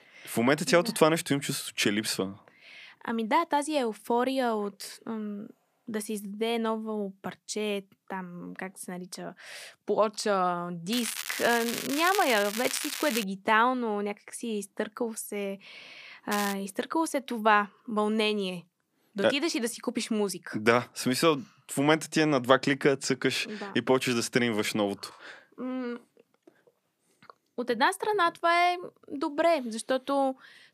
В момента цялото yeah. това нещо им чувство, че липсва. Ами да, тази еуфория от м- да си издаде ново парче, там, как се нарича, плоча, диск. А, няма я. Вече всичко е дигитално. Някак си изтъркал е изтъркало се това вълнение. Дотидаш а... и да си купиш музика. Да. В смисъл, в момента ти е на два клика, цъкаш да. и почваш да стримваш новото. От една страна това е добре, защото